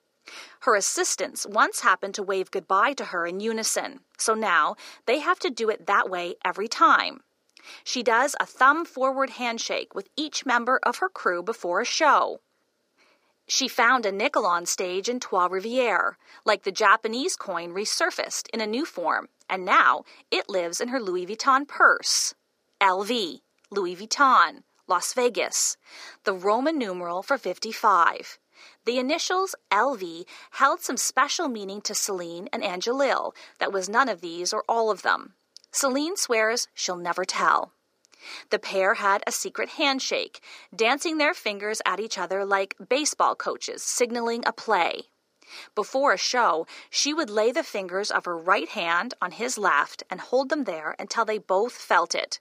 Her assistants once happened to wave goodbye to her in unison, so now they have to do it that way every time. She does a thumb forward handshake with each member of her crew before a show. She found a nickel on stage in Trois Rivières, like the Japanese coin resurfaced in a new form, and now it lives in her Louis Vuitton purse. L.V. Louis Vuitton, Las Vegas, the Roman numeral for fifty five. The initials L.V. held some special meaning to Celine and Angelil that was none of these or all of them. Celine swears she'll never tell. The pair had a secret handshake, dancing their fingers at each other like baseball coaches signaling a play. Before a show, she would lay the fingers of her right hand on his left and hold them there until they both felt it